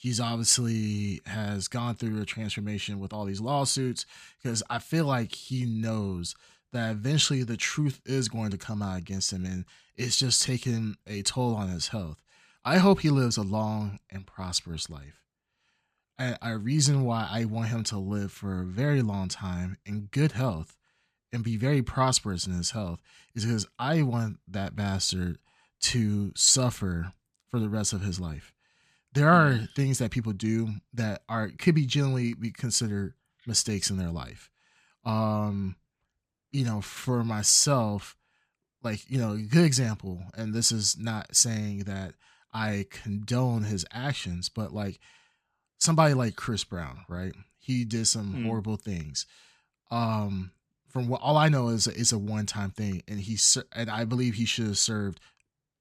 he's obviously has gone through a transformation with all these lawsuits because I feel like he knows. That eventually the truth is going to come out against him, and it's just taking a toll on his health. I hope he lives a long and prosperous life. And a reason why I want him to live for a very long time in good health, and be very prosperous in his health, is because I want that bastard to suffer for the rest of his life. There are things that people do that are could be generally be considered mistakes in their life. Um, you know for myself like you know a good example and this is not saying that i condone his actions but like somebody like chris brown right he did some hmm. horrible things um from what all i know is is a one time thing and he and i believe he should have served